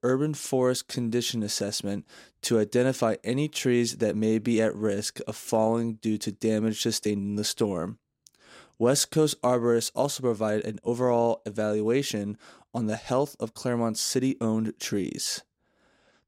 urban forest condition assessment to identify any trees that may be at risk of falling due to damage sustained in the storm. West Coast Arborist also provided an overall evaluation on the health of Claremont city-owned trees.